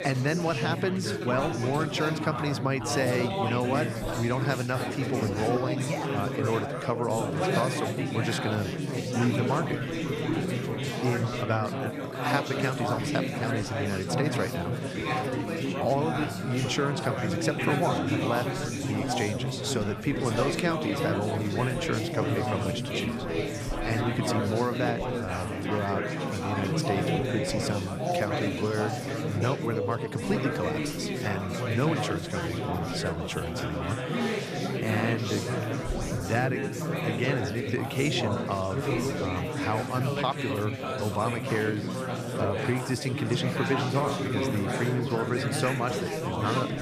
and then what happens well more insurance companies might say you know what we don't have enough people enrolling uh, in order to cover all of these costs so we're just going to leave the market in about half the counties almost half the counties in the united states right now all the insurance companies except for one have left the exchanges so that people in those counties have only one insurance company from which to choose. And we could see more of that uh, throughout uh, the United States. We could see some counties where, no, where the market completely collapses and no insurance company is willing to sell insurance anymore. And uh, that again is an indication of um, how unpopular Obamacare is uh, pre-existing conditions provisions are because the premiums will have risen so much that there's not